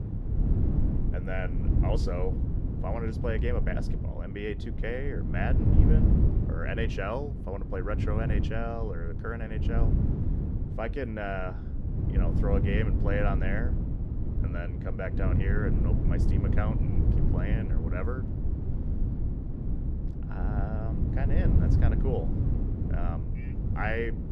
and then also if I want to just play a game of basketball, NBA 2K or Madden, even or NHL, if I want to play retro NHL or the current NHL, if I can, uh, you know, throw a game and play it on there, and then come back down here and open my Steam account and keep playing or whatever, I'm kind of in. That's kind of cool. Um, mm-hmm. I